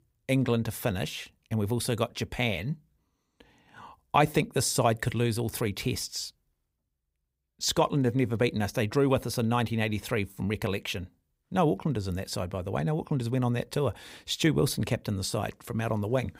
England to finish, and we've also got Japan. I think this side could lose all three tests. Scotland have never beaten us, they drew with us in 1983 from recollection. No Aucklanders in that side, by the way. No Aucklanders went on that tour. Stu Wilson captained the side from out on the wing.